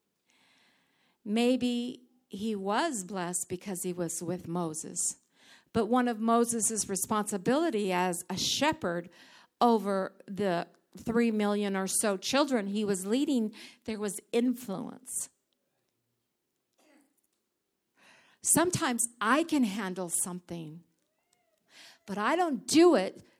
Maybe he was blessed because he was with Moses. But one of Moses's responsibility as a shepherd over the 3 million or so children he was leading, there was influence. Sometimes I can handle something, but I don't do it